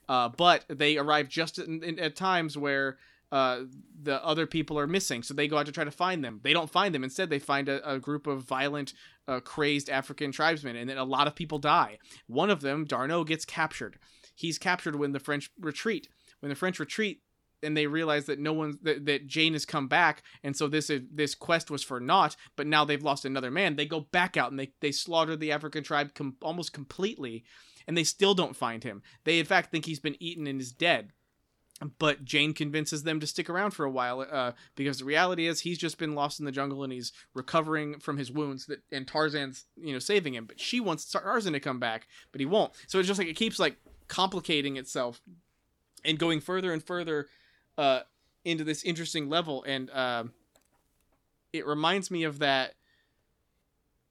uh, but they arrive just at, in, at times where uh, the other people are missing. So they go out to try to find them. They don't find them. Instead, they find a, a group of violent, uh, crazed African tribesmen, and then a lot of people die. One of them, Darnot, gets captured. He's captured when the French retreat. When the French retreat, and they realize that no one that, that Jane has come back, and so this uh, this quest was for naught. But now they've lost another man. They go back out and they they slaughter the African tribe com- almost completely, and they still don't find him. They in fact think he's been eaten and is dead. But Jane convinces them to stick around for a while uh, because the reality is he's just been lost in the jungle and he's recovering from his wounds. That and Tarzan's you know saving him, but she wants Tarzan to come back, but he won't. So it's just like it keeps like complicating itself and going further and further uh, into this interesting level and uh, it reminds me of that